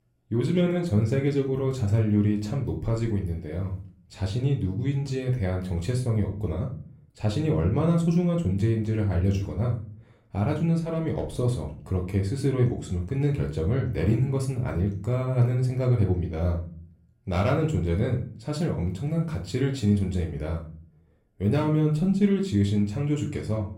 요즘에는 전 세계적으로 자살률이 참 높아지고 있는데요. 자신이 누구인지에 대한 정체성이 없거나 자신이 얼마나 소중한 존재인지를 알려주거나 알아주는 사람이 없어서 그렇게 스스로의 목숨을 끊는 결정을 내리는 것은 아닐까 하는 생각을 해봅니다. 나라는 존재는 사실 엄청난 가치를 지닌 존재입니다. 왜냐하면 천지를 지으신 창조주께서